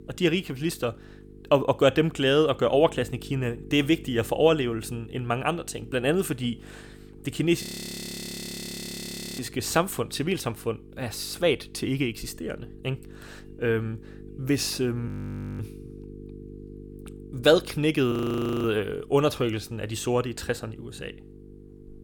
Og de her rige kapitalister, at og, og gøre dem glade og gøre overklassen i Kina, det er vigtigere for overlevelsen end mange andre ting. Blandt andet, fordi det kinesiske samfund, civilsamfund, er svagt til ikke eksisterende. Ikke? Øh, hvis øh, hvad knækkede undertrykkelsen af de sorte i 60'erne i USA?